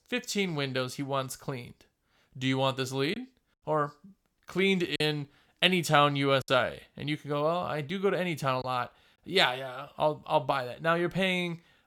15 windows he wants cleaned. Do you want this lead? Or cleaned in any town USA and you can go well oh, I do go to any town a lot yeah yeah' I'll, I'll buy that now you're paying